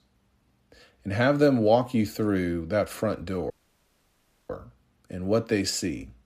and have them walk you through that front door and what they see.